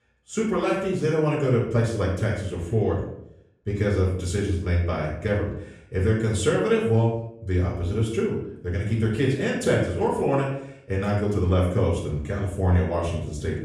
super lefties, they don't want to go to places like Texas or Florida because of decisions made by government. If they're conservative, well, the opposite is true. They're going to keep their kids in Texas or Florida and not go to the left coast and California, Washington State,